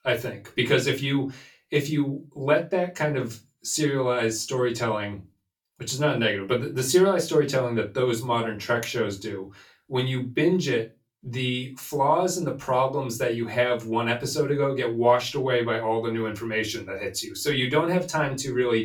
I think. Because if you if you let that kind of serialized storytelling, which is not a negative, but the, the serialized storytelling that those modern trek shows do, when you binge it the flaws and the problems that you have one episode ago get washed away by all the new information that hits you so you don't have time to really